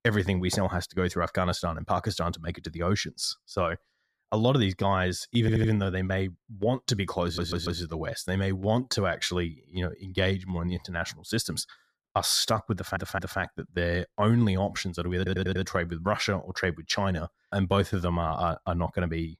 everything we sell has to go through afghanistan and pakistan to make it to the oceans so a lot of these guys, even though they may want to be closer to the West, they may want to actually you know, engage more in the international systems, are stuck with the fact that their only options are to either trade with Russia or trade with China. And both of them are, are, are not going to be